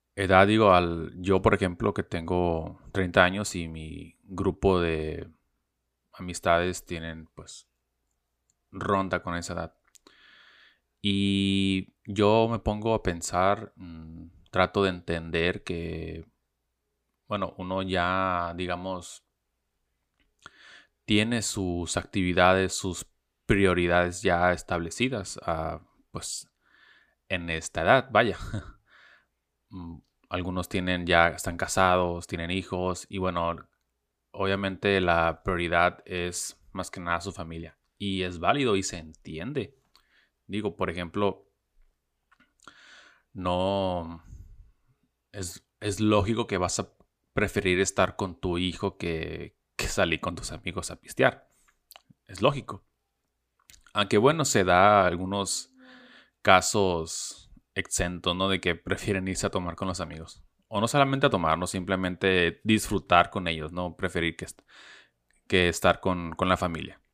edad, digo, al yo por ejemplo, que tengo 30 años y mi grupo de amistades tienen pues ronda con esa edad. Y yo me pongo a pensar, trato de entender que bueno, uno ya, digamos tiene sus actividades, sus prioridades ya establecidas. Uh, pues en esta edad, vaya. algunos tienen ya, están casados, tienen hijos y bueno, obviamente la prioridad es más que nada su familia. Y es válido y se entiende. Digo, por ejemplo, no... Es, es lógico que vas a preferir estar con tu hijo que, que salir con tus amigos a pistear. Es lógico. Aunque bueno, se da a algunos... Casos exentos, ¿no? De que prefieren irse a tomar con los amigos. O no solamente a tomar, ¿no? Simplemente disfrutar con ellos, ¿no? Preferir que, est- que estar con-, con la familia,